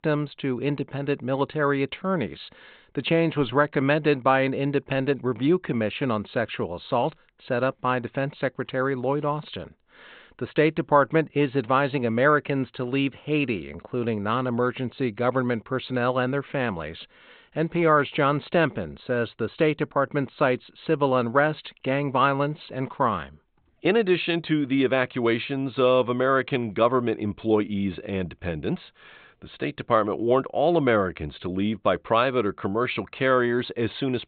to independent military attorneys. The change was recommended by an independent review commission on sexual assault set up by Defense Secretary Lloyd Austin. The State Department is advising Americans to leave Haiti, including non emergency government personnel and their families. NPR's John Stempin says the State Department cites civil unrest, gang violence, and crime. In addition to the evacuations of American government employees and dependents, the State Department warned all Americans to leave by private or commercial carriers as soon as